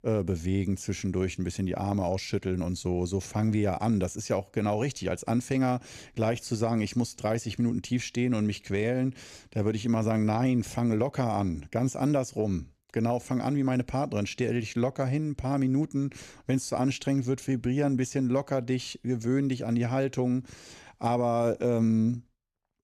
Bewegen, zwischendurch ein bisschen die Arme ausschütteln und so. So fangen wir ja an. Das ist ja auch genau richtig. Als Anfänger gleich zu sagen, ich muss 30 Minuten tief stehen und mich quälen, da würde ich immer sagen, nein, fang locker an. Ganz andersrum. Genau, fang an wie meine Partnerin. Stell dich locker hin, ein paar Minuten. Wenn es zu anstrengend wird, vibrieren. Ein bisschen locker dich, gewöhnen dich an die Haltung. Aber. Ähm,